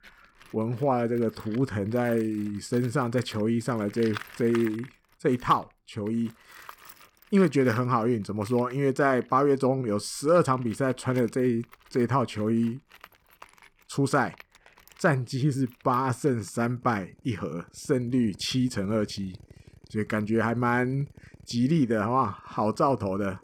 文化的这个图腾在身上，在球衣上的这这这一套球衣。因为觉得很好运，怎么说？因为在八月中有十二场比赛穿的这这一套球衣出赛，战绩是八胜三败一和，胜率七乘二七，所以感觉还蛮吉利的，好好？兆头的